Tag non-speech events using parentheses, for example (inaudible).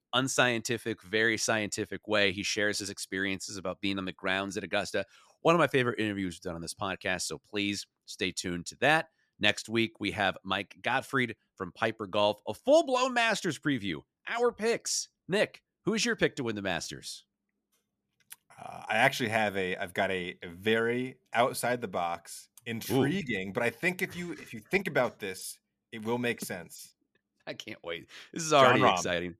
unscientific very scientific way he shares his experiences about being on the grounds at augusta one of my favorite interviews we've done on this podcast so please stay tuned to that next week we have mike gottfried from piper golf a full-blown masters preview our picks nick who is your pick to win the masters uh, i actually have a i've got a, a very outside the box intriguing Ooh. but i think if you if you think about this it will make sense (laughs) I can't wait. This is John already Rom. exciting.